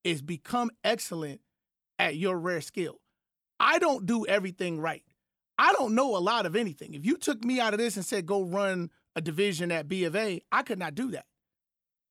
is become excellent at your rare skill. I don't do everything right. I don't know a lot of anything. If you took me out of this and said, go run a division at B of A, I could not do that.